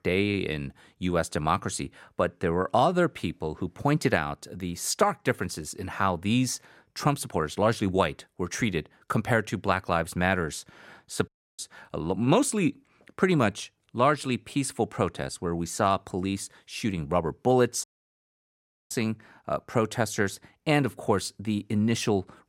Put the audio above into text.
day in u.s. democracy. but there were other people who pointed out the stark differences in how these trump supporters, largely white, were treated compared to black lives matters supporters, uh, mostly. Pretty much largely peaceful protests where we saw police shooting rubber bullets, gassing uh, protesters, and of course, the initial